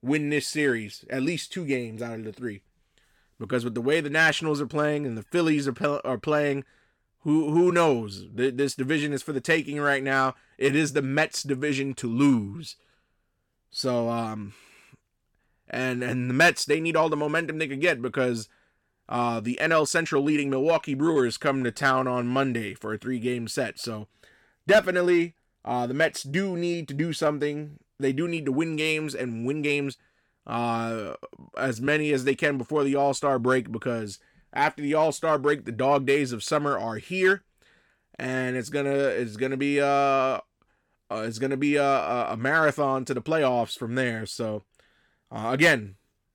win this series, at least two games out of the three, because with the way the Nationals are playing and the Phillies are pe- are playing, who who knows? The- this division is for the taking right now. It is the Mets division to lose. So um. And, and the Mets they need all the momentum they can get because uh the NL Central leading Milwaukee Brewers come to town on Monday for a three game set so definitely uh the Mets do need to do something they do need to win games and win games uh as many as they can before the all-star break because after the all-star break the dog days of summer are here and it's going to it's going to be a, uh it's going to be a a marathon to the playoffs from there so uh, again,